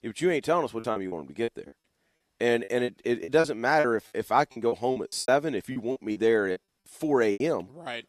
but you ain't telling us what time you want them to get there. and and it, it, it doesn't matter if, if i can go home at seven if you want me there at 4 a.m. right.